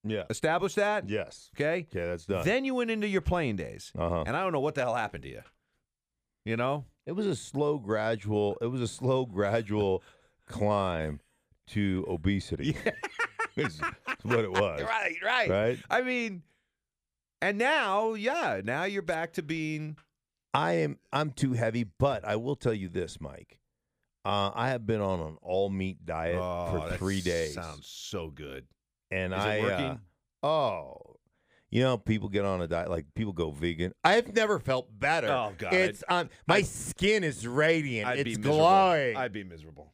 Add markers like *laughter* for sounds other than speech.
yeah. Establish that. Yes. Okay. Okay, that's done. Then you went into your playing days, uh-huh. and I don't know what the hell happened to you. You know, it was a slow gradual. It was a slow gradual *laughs* climb to obesity. Yeah. *laughs* *laughs* is what it was, right, right, right. I mean, and now, yeah, now you're back to being. I am. I'm too heavy, but I will tell you this, Mike. uh I have been on an all meat diet oh, for that three days. Sounds so good. And is I. It working? Uh, oh, you know, people get on a diet like people go vegan. I've never felt better. Oh God, it's on um, my I'd, skin is radiant. I'd it's be glowing. I'd be miserable.